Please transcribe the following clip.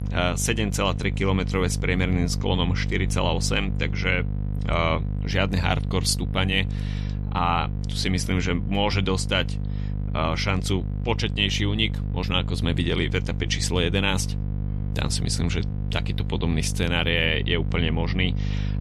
7,3 km s priemerným sklonom 4,8 takže žiadne hardcore stúpanie a tu si myslím, že môže dostať šancu početnejší únik, možno ako sme videli v etape číslo 11 tam si myslím, že takýto podobný scenár je, je úplne možný.